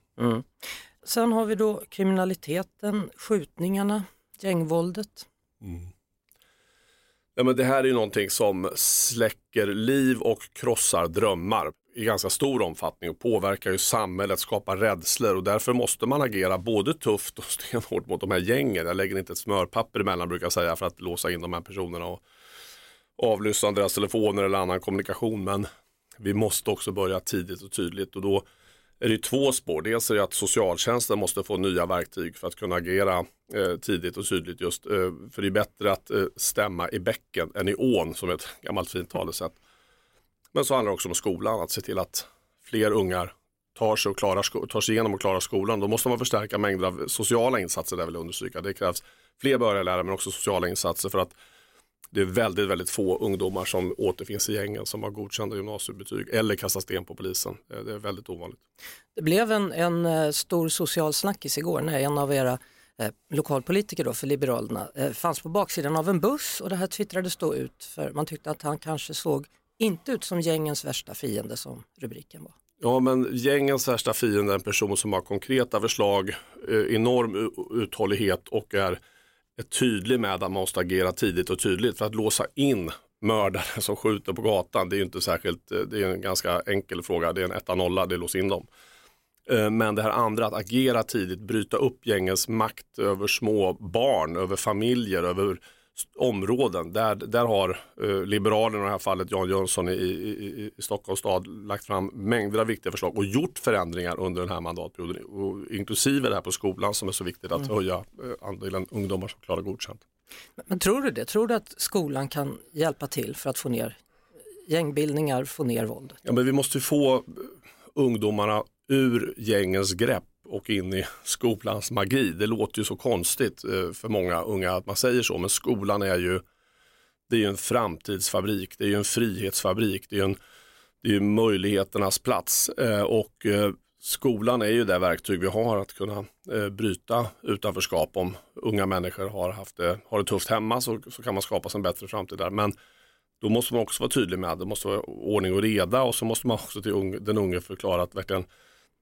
Sen har vi då kriminaliteten, skjutningarna, gängvåldet. Mm. Ja, men det här är ju någonting som släcker liv och krossar drömmar i ganska stor omfattning och påverkar ju samhället, skapar rädslor och därför måste man agera både tufft och stenhårt mot de här gängen. Jag lägger inte ett smörpapper emellan brukar jag säga för att låsa in de här personerna och avlyssna deras telefoner eller annan kommunikation men vi måste också börja tidigt och tydligt och då är det två spår. Dels är det att socialtjänsten måste få nya verktyg för att kunna agera tidigt och tydligt just för det är bättre att stämma i bäcken än i ån som ett gammalt fint talesätt. Men så handlar det också om skolan, att se till att fler ungar tar sig, och klarar sko- tar sig igenom och klarar skolan. Då måste man förstärka mängder av sociala insatser där vill undersöka. Det krävs fler börjarlärare men också sociala insatser för att det är väldigt, väldigt få ungdomar som återfinns i gängen som har godkända gymnasiebetyg eller kastas in på polisen. Det är väldigt ovanligt. Det blev en, en stor social snackis igår när en av era eh, lokalpolitiker då för Liberalerna eh, fanns på baksidan av en buss och det här twittrades då ut för man tyckte att han kanske såg inte ut som gängens värsta fiende som rubriken var. Ja men gängens värsta fiende är en person som har konkreta förslag, enorm uthållighet och är tydlig med att man måste agera tidigt och tydligt för att låsa in mördare som skjuter på gatan. Det är inte särskilt, det är en ganska enkel fråga, det är en etta nolla, det låser in dem. Men det här andra, att agera tidigt, bryta upp gängens makt över små barn, över familjer, över områden. Där, där har eh, Liberalerna i det här fallet Jan Jönsson i, i, i Stockholms stad lagt fram mängder av viktiga förslag och gjort förändringar under den här mandatperioden. Och, och, inklusive det här på skolan som är så viktigt att mm. höja eh, andelen ungdomar som klarar godkänt. Men, men tror du det? Tror du att skolan kan mm. hjälpa till för att få ner gängbildningar, få ner våld? Ja men vi måste ju få ungdomarna ur gängens grepp och in i skolans magi. Det låter ju så konstigt för många unga att man säger så, men skolan är ju det är en framtidsfabrik, det är ju en frihetsfabrik, det är ju möjligheternas plats och skolan är ju det verktyg vi har att kunna bryta utanförskap om unga människor har, haft det, har det tufft hemma så, så kan man skapa sig en bättre framtid där. Men då måste man också vara tydlig med att det måste vara ordning och reda och så måste man också till unge, den unge förklara att verkligen